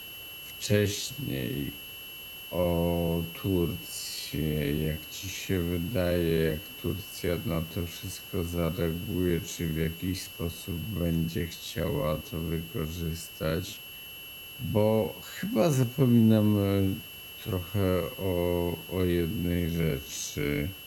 wcześniej o Turcję, jak ci się wydaje, jak Turcja na to wszystko zareaguje, czy w jakiś sposób będzie chciała to wykorzystać, bo chyba zapominamy trochę o, o jednej rzeczy.